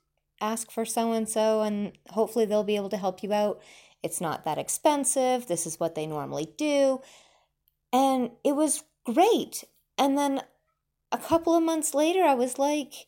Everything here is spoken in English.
ask for so and so, and hopefully, they'll be able to help you out. It's not that expensive, this is what they normally do, and it was great. And then a couple of months later, I was like